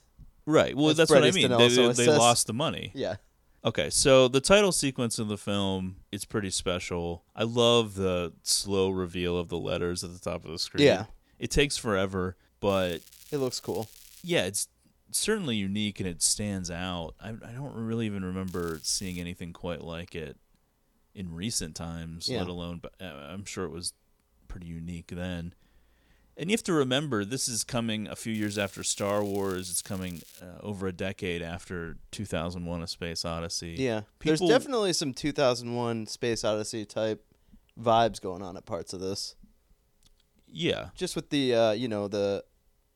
Right. Well, that's, that's what I mean. They, they lost the money. Yeah. Okay. So the title sequence of the film it's pretty special. I love the slow reveal of the letters at the top of the screen. Yeah. It takes forever, but it looks cool. Yeah, it's certainly unique and it stands out. I, I don't really even remember seeing anything quite like it in recent times, yeah. let alone. But I'm sure it was pretty unique then. And you have to remember, this is coming a few years after Star Wars. It's coming uh, over a decade after 2001 A Space Odyssey. Yeah. People... There's definitely some 2001 Space Odyssey type vibes going on at parts of this. Yeah. Just with the, uh, you know, the